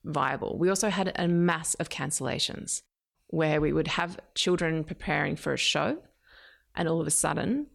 viable. We also had a mass of cancellations where we would have children preparing for a show, and all of a sudden